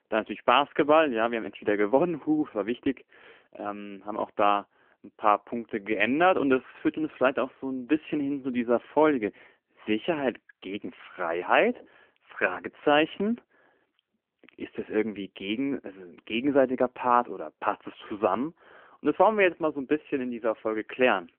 Dann natürlich Basketball. Ja, wir haben entweder gewonnen. Huh, das war wichtig. Ähm, haben auch da ein paar Punkte geändert. Und das führt uns vielleicht auch so ein bisschen hin zu dieser Folge. Sicherheit gegen Freiheit? Fragezeichen. Ist das irgendwie gegen, also ein gegenseitiger Part oder passt es zusammen? Und das wollen wir jetzt mal so ein bisschen in dieser Folge klären.